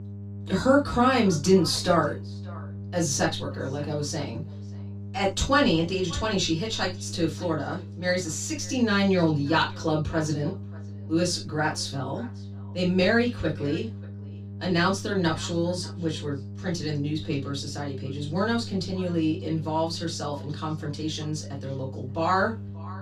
Her crimes didn't start as a sex worker, like I was saying. At twenty, at the age of twenty, she hitchhikes to Florida, marries a sixty-nine year old yacht club president, Louis Gratzville. They marry quickly. Announced their nuptials, which were printed in the newspaper society pages. Wernos continually involves herself in confrontations at their local bar